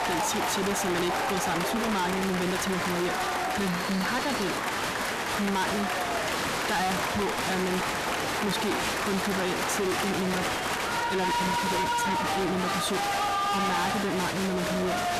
den tid til det, så man ikke bryder sammen i supermarkedet, men venter til man kommer hjem. Men hakker den mangel, der er på, at man måske kun køber ind til en mindre, eller at man køber ind til en mindre person, og mærke den mangel, når man kommer hjem,